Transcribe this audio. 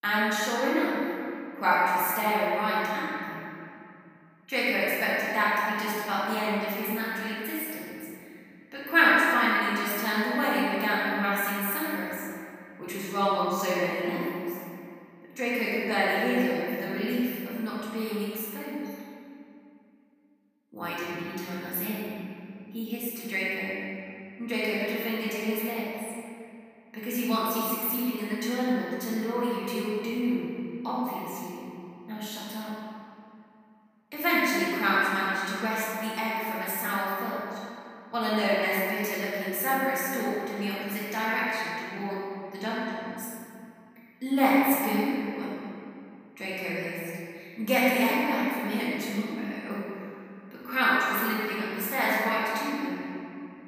And sure enough, Crouch was staring right at them. Draco expected that to be just about the end of his natural existence, but Crouch finally just turned away and began harassing Severus, which was wrong on so many levels, but Draco could barely hear them over the relief of not being exposed. Why didn't he turn us in? he hissed to Draco, and Draco put a finger to his lips. Because he wants you succeeding in the tournament to lure you to your doom. Obviously, now shut up. Eventually, Crouch managed to wrest the egg from a sour filch, while a no less bitter looking Severus stalked in the opposite direction toward the dungeons. Let's go, Draco hissed. Get the egg back from him tomorrow. But Crouch was limping up the stairs right to them.